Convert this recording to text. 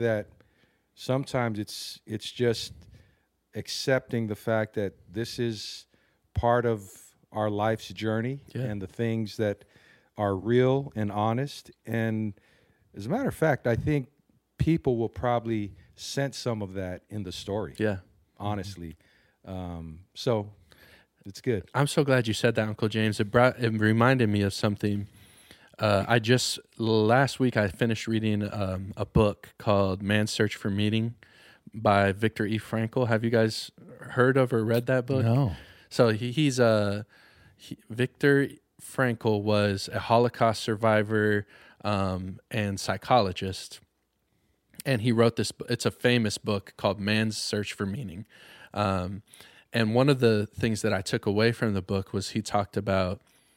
sometimes it's it's just accepting the fact that this is part of our life's journey yeah. and the things that are real and honest and as a matter of fact i think people will probably sense some of that in the story yeah honestly mm-hmm. um, so it's good i'm so glad you said that uncle james it brought it reminded me of something uh, i just last week i finished reading um, a book called Man's search for meaning by Victor E. Frankel. Have you guys heard of or read that book? No. So he, he's a. He, Victor Frankel was a Holocaust survivor um, and psychologist. And he wrote this. It's a famous book called Man's Search for Meaning. Um, and one of the things that I took away from the book was he talked about